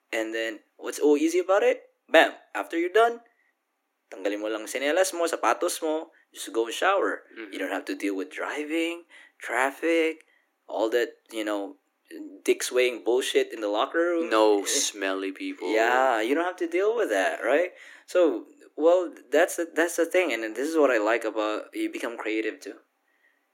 and then, what's all easy about it? Bam! After you're done, you mo lang mo Just go shower. You don't have to deal with driving, traffic, all that you know, dick swaying bullshit in the locker room. No smelly people. Yeah, you don't have to deal with that, right? Yeah. So, well, that's the, that's the thing, and this is what I like about you become creative